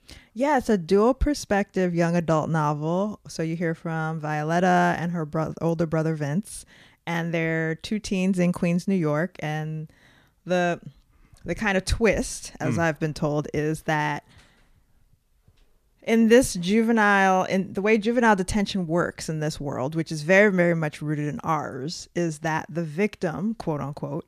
yeah it's a dual perspective young adult novel so you hear from violetta and her bro- older brother vince and they're two teens in queens new york and the the kind of twist as mm. i've been told is that in this juvenile, in the way juvenile detention works in this world, which is very, very much rooted in ours, is that the victim, quote